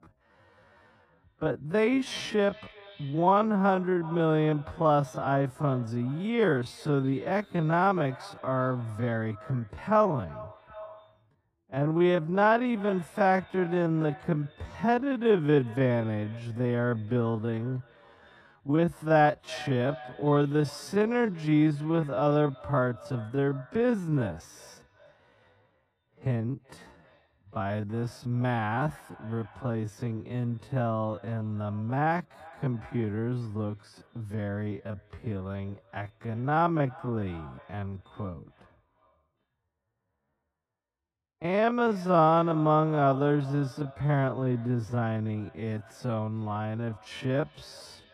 but they ship 100 million plus iPhones a year, so the economics are very compelling. And we have not even factored in the competitive advantage they are building with that chip or the synergies with other parts of their business. Hint by this math, replacing Intel in the Mac computers looks very appealing economically. End quote. Amazon, among others, is apparently designing its own line of chips